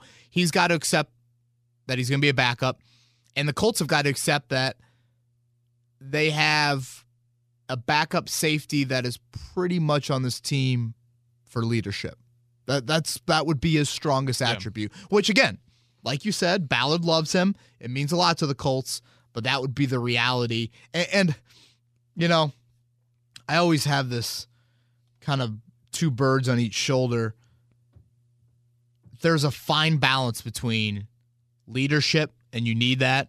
he's got to accept that he's going to be a backup, and the Colts have got to accept that they have a backup safety that is pretty much on this team for leadership. That that's that would be his strongest attribute. Yeah. Which again, like you said, Ballard loves him. It means a lot to the Colts, but that would be the reality. And, and you know, I always have this kind of. Two birds on each shoulder. There's a fine balance between leadership, and you need that,